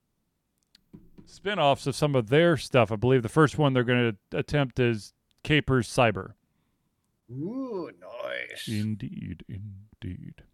spin-offs of some of their stuff i believe the first one they're going to attempt is Capers Cyber. Ooh, nice! Indeed, indeed.